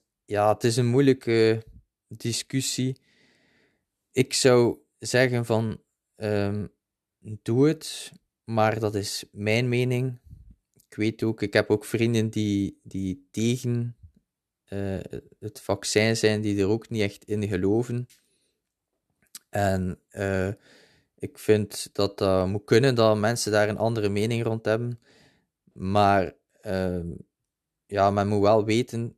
ja, het is een moeilijke discussie. Ik zou zeggen: van, um, doe het, maar dat is mijn mening. Ik weet ook, ik heb ook vrienden die, die tegen. Uh, het vaccin zijn die er ook niet echt in geloven. En uh, ik vind dat dat moet kunnen dat mensen daar een andere mening rond hebben. Maar uh, ja, men moet wel weten